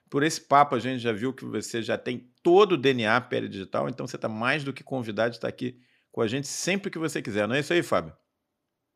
por esse papo a gente já viu que você já tem todo o DNA Pé Digital então você está mais do que convidado a estar aqui com a gente sempre que você quiser, não é isso aí Fábio?